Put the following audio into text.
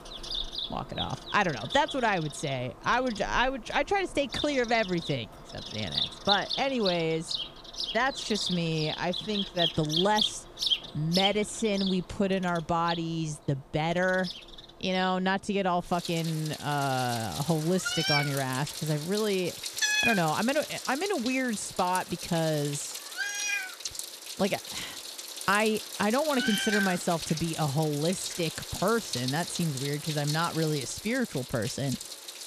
Walk it off. I don't know. That's what I would say. I would. I would. I try to stay clear of everything except Xanax. But anyways, that's just me. I think that the less medicine we put in our bodies, the better. You know, not to get all fucking uh, holistic on your ass. Because I really, I don't know. I'm in a. I'm in a weird spot because, like. Uh, I I don't want to consider myself to be a holistic person. That seems weird because I'm not really a spiritual person.